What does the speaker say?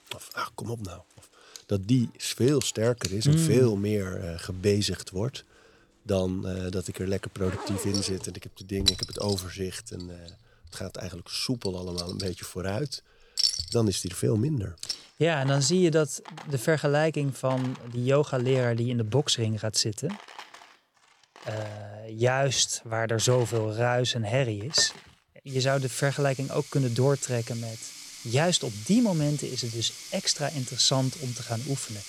ah, kom op nou, of, dat die veel sterker is mm. en veel meer uh, gebezigd wordt dan uh, dat ik er lekker productief in zit en ik heb de dingen, ik heb het overzicht en uh, het gaat eigenlijk soepel allemaal een beetje vooruit. Dan is die veel minder. Ja, en dan zie je dat de vergelijking van die yoga-leraar... die in de boksring gaat zitten, uh, juist waar er zoveel ruis en herrie is, je zou de vergelijking ook kunnen doortrekken met, juist op die momenten is het dus extra interessant om te gaan oefenen.